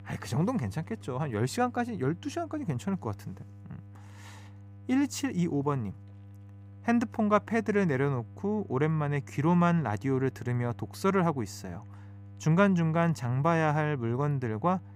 그 정도는 괜찮겠죠 한 10시간까지, 12시간까지 괜찮을 것 같은데 음. 1 7 2 5번님 핸드폰과 패드를 내려놓고 오랜만에 귀로만 라디오를 들으며 독서를 하고 있어요 중간중간 장 봐야 할 물건들과